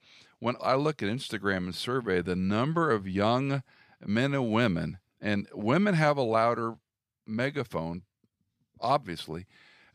when I look at Instagram and survey the number of young men and women, and women have a louder megaphone, obviously,